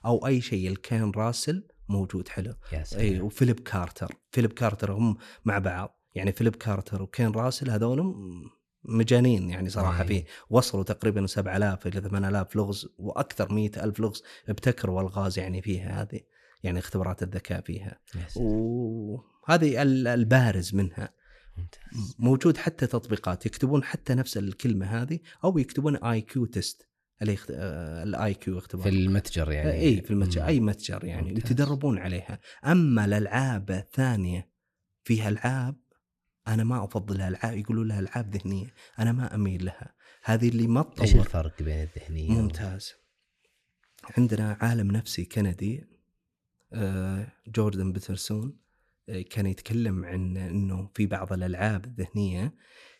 او اي شيء الكين راسل موجود حلو اي وفيليب كارتر، فيليب كارتر هم مع بعض يعني فيليب كارتر وكين راسل هذول مجانين يعني صراحه راي. فيه وصلوا تقريبا 7000 الى 8000 لغز واكثر 100000 لغز ابتكروا الغاز يعني فيها هذه يعني اختبارات الذكاء فيها وهذه البارز منها ممتاز. موجود حتى تطبيقات يكتبون حتى نفس الكلمه هذه او يكتبون اي كيو تيست الاي كيو اختبار في المتجر يعني اي في المتجر ممتاز. اي متجر يعني يتدربون عليها اما الالعاب الثانيه فيها العاب انا ما افضل الالعاب يعني يقولوا لها العاب ذهنيه انا ما اميل لها هذه اللي ما ايش الفرق بين الذهنيه ممتاز عندنا عالم نفسي كندي جوردن بيترسون كان يتكلم عن انه في بعض الالعاب الذهنيه